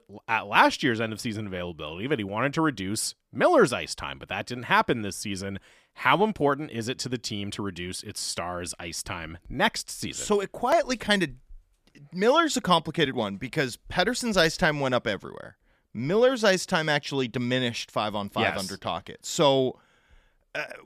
at last year's end of season availability that he wanted to reduce Miller's ice time, but that didn't happen this season. How important is it to the team to reduce its stars ice time next season? So it quietly kind of. Miller's a complicated one because Pedersen's ice time went up everywhere. Miller's ice time actually diminished five on five yes. under tocket So. Uh,